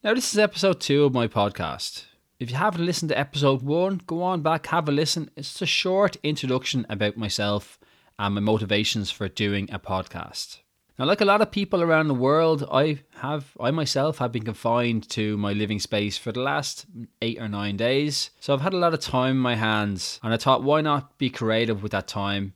Now this is episode two of my podcast. If you haven't listened to episode one, go on back, have a listen. It's just a short introduction about myself and my motivations for doing a podcast. Now, like a lot of people around the world, I have I myself have been confined to my living space for the last eight or nine days. So I've had a lot of time in my hands and I thought why not be creative with that time